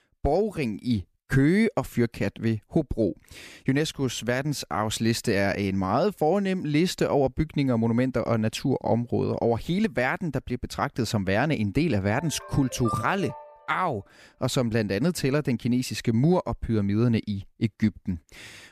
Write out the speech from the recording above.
Borgring i Køge og Fyrkat ved Hobro. UNESCO's verdensarvsliste er en meget fornem liste over bygninger, monumenter og naturområder over hele verden, der bliver betragtet som værende en del af verdens kulturelle og som blandt andet tæller den kinesiske mur og pyramiderne i Ægypten.